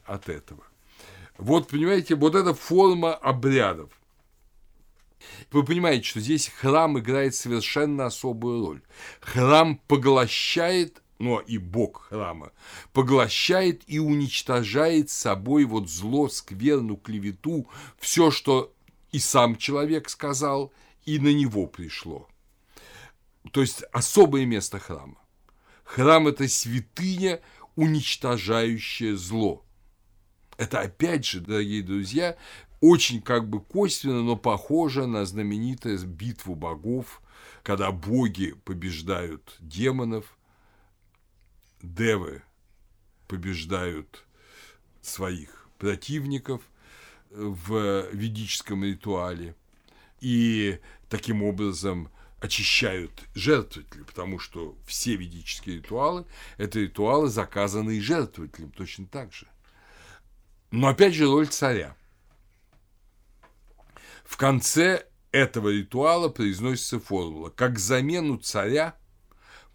от этого. Вот понимаете, вот эта форма обрядов. Вы понимаете, что здесь храм играет совершенно особую роль. Храм поглощает, ну и Бог храма поглощает и уничтожает собой вот зло, скверну, клевету, все, что и сам человек сказал, и на него пришло. То есть особое место храма. Храм это святыня уничтожающее зло. Это, опять же, дорогие друзья, очень как бы косвенно, но похоже на знаменитую битву богов, когда боги побеждают демонов, девы побеждают своих противников в ведическом ритуале. И таким образом очищают жертвователи, потому что все ведические ритуалы – это ритуалы, заказанные жертвователем, точно так же. Но опять же роль царя. В конце этого ритуала произносится формула. Как замену царя